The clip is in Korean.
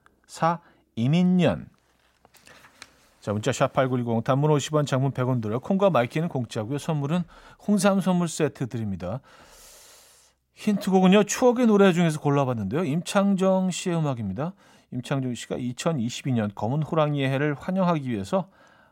4. 이민년 자 문자 샷8910 단문 50원 장문 100원 도래. 콩과 마이키는 공짜고요 선물은 홍삼 선물 세트 드립니다 힌트곡은 요 추억의 노래 중에서 골라봤는데요 임창정 씨의 음악입니다 임창정 씨가 2022년 검은 호랑이의 해를 환영하기 위해서